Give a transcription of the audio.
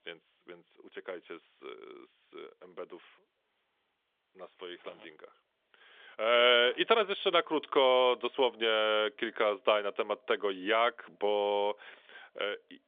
więc, więc uciekajcie z, z embedów na swoich landingach. Eee, I teraz jeszcze na krótko dosłownie kilka zdań na temat tego, jak, bo e,